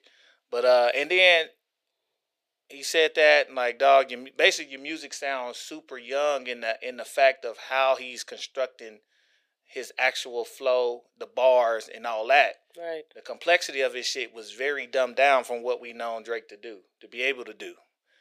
But uh, and then he said that and like, dog, you basically your music sounds super young in the in the fact of how he's constructing his actual flow, the bars and all that. Right. The complexity of his shit was very dumbed down from what we known Drake to do, to be able to do.